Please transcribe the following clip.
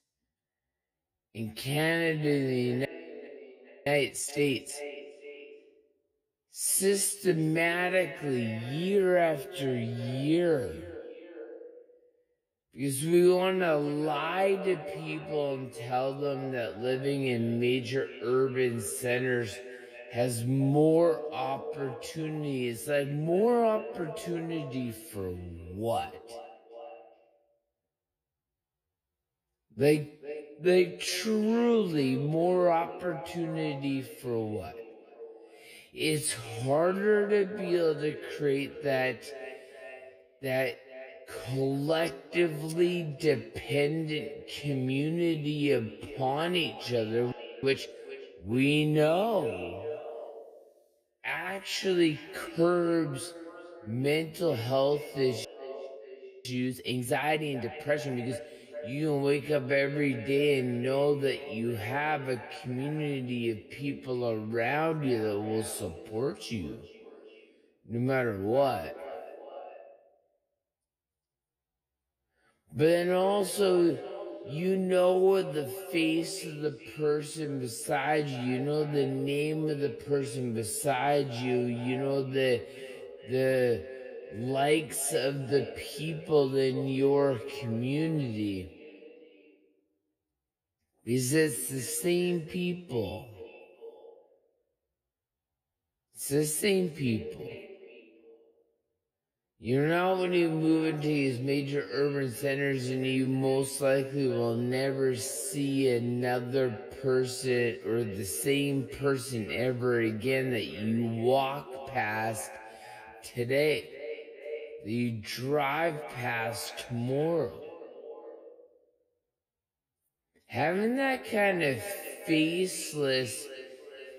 in Canada and the United States systematically year after year. Because we want to lie to people and tell them that living in major urban centers has more opportunity. It's like more opportunity for what? Like, like truly more opportunity for what? It's harder to be able to create that that collectively dependent community upon each other, which we know actually curbs mental health issues, anxiety and depression, because you can wake up every day and know that you have a community of people around you that will support you no matter what. But then also you know the face of the person beside you you know the name of the person beside you you know the the likes of the people in your community because it's the same people it's the same people you're not when you move into these major urban centers and you most likely will never see another person or the same person ever again that you walk past today that you drive past tomorrow having that kind of faceless